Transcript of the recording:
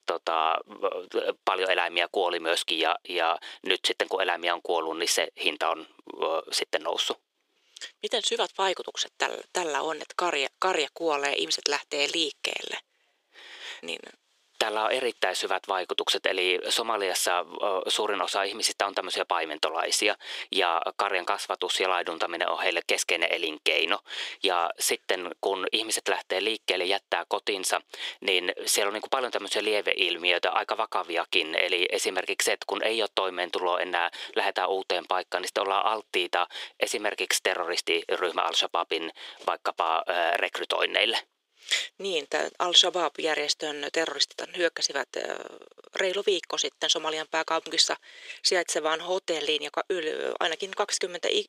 tota, äh, paljon eläimiä kuoli myöskin ja, ja nyt sitten kun eläimiä on kuollut, niin se hinta on o, sitten noussut. Miten syvät vaikutukset tällä, tällä on, että karja, karja kuolee, ihmiset lähtee liikkeelle? Niin Täällä on erittäin syvät vaikutukset. Eli Somaliassa suurin osa ihmisistä on tämmöisiä paimentolaisia ja karjan kasvatus ja laiduntaminen on heille keskeinen elinkeino. Ja sitten kun ihmiset lähtee liikkeelle ja jättää kotinsa, niin siellä on niin kuin paljon tämmöisiä lieveilmiöitä, aika vakaviakin. Eli esimerkiksi että kun ei ole toimeentuloa enää, lähdetään uuteen paikkaan, niin sitten ollaan alttiita esimerkiksi terroristiryhmä Al-Shabaabin vaikkapa öö, rekrytoinneille. Niin, Al-Shabaab-järjestön terroristit hyökkäsivät reilu viikko sitten Somalian pääkaupungissa sijaitsevaan hotelliin, joka yli, ainakin